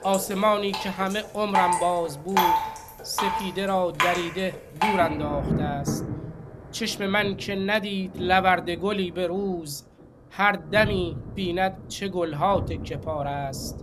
آسمانی که همه عمرم باز بود سپیده را دریده دور انداخته است چشم من که ندید لورده گلی به روز هر دمی بیند چه گلها تکه پار است